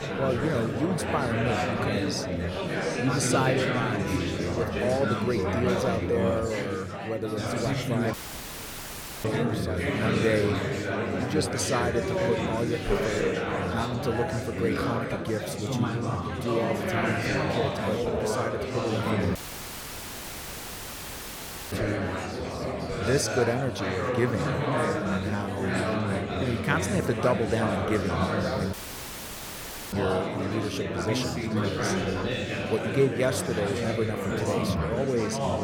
Well, you know, you inspire me because you decided that with all the great deals out there, or whether it's Black Friday or Cyber Monday you just decided to put all your effort not into looking for great hanukkah gifts which you do all the time for your kids but you decided to put your effort into this good energy of giving and how you know you constantly have to double down in giving when you're in a leadership position because what you gave yesterday is never enough for today so you're always